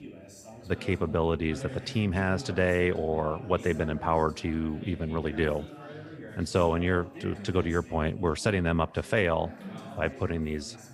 The capabilities that the team has today, or what they've been empowered to even really do, and so when you to, to go to your point, we're setting them up to fail by putting these